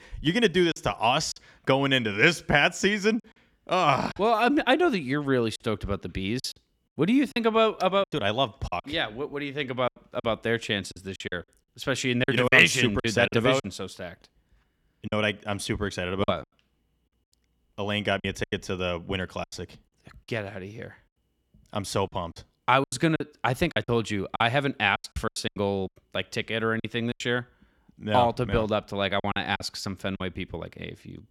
you're gonna do this to us going into this Pats season? Ugh. Well, I, mean, I know that you're really stoked about the bees. What do you think about about? Dude, I love puck. Yeah. What, what do you think about about their chances this year, especially in their you know division? Know what I'm super Dude, that division's so stacked. You know what I? I'm super excited about. What? Elaine got me a ticket to the Winter Classic. Get out of here! I'm so pumped. I was gonna. I think I told you I haven't asked for a single like ticket or anything this year. No, All to man. build up to like I want to ask some Fenway people like Hey, if you